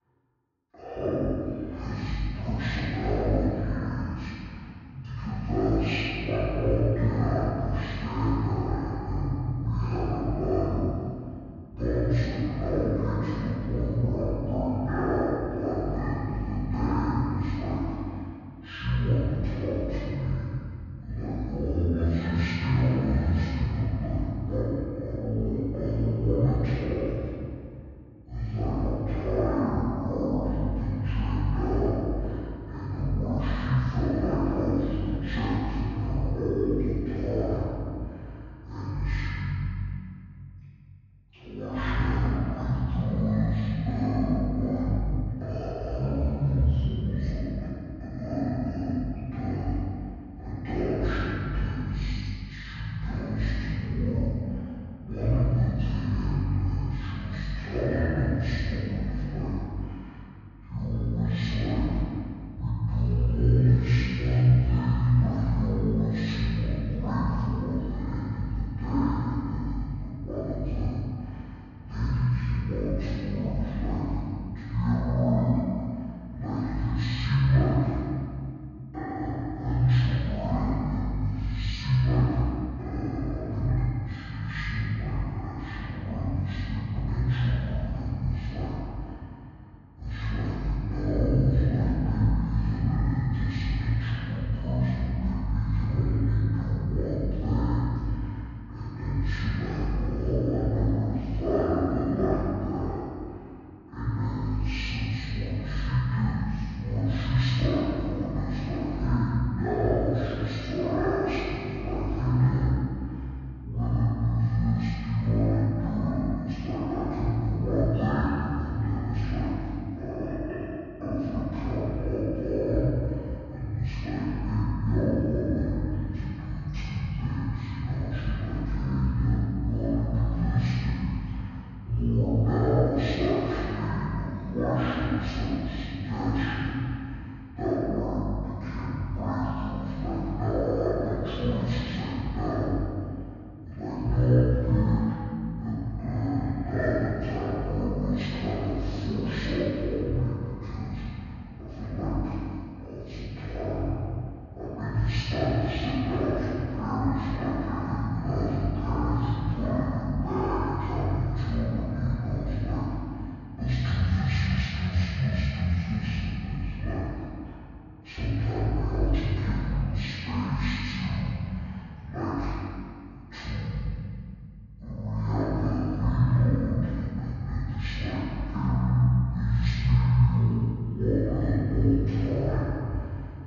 how his personality is because that's, my mom didn't understand that. And then we had a lot of bumps and then I'll get to the point where I'm burned out by the end of the day. And it's like, she wanted to talk to me. Was like, oh, how was this thing? How was this thing? I was like, mom, I don't I don't want to talk. It's like I'm tired. I already been drained out, and where she felt like I was rejecting her all the time, and she, when well, she had a breakthrough was uh, when I don't know if it was a, a, a, the adoption things she goes to or one of the thing, and she was telling them stories like he always like we are doing all these fun things, but he always seemed ungrateful at the end of the day, and then one of the lady came out to her, is like, do you ever like you seem like. Uh, introvert and then he seemed like uh, I mean she seemed like extrovert and he seemed like introvert and it's like, and she's like no she's like maybe he's an, just an introvert person maybe he can only do one thing and then she's like wow I never thought of it like that. And then since when she did, when she started doing, it's like, hey, now she start asking, it's like, hey, Neb, we're gonna do this. Do you want to do it? It's like I can do one thing, and then it's like, uh, if it come up on, and it's like maybe I'll have energy to do two things, you know. She's like, hey, Neb, do you want to do this thing more now? It's actually a question instead of a suggestion that where it became breakthrough breakthroughs. Like now I have a choice to say no. Like, no, I'm good. And, uh, another time where it was kind of forced up on me because I feel like, oftentimes, I mean, it's not just adoption parents. So like, even as a parent, you put your baggage on your children, you know, it's like, let's do this, let's do this, let's do this. And it's like, sometimes you have to give them space to, like, to reamp and reload. And then just like, okay, re- they just maybe want alone time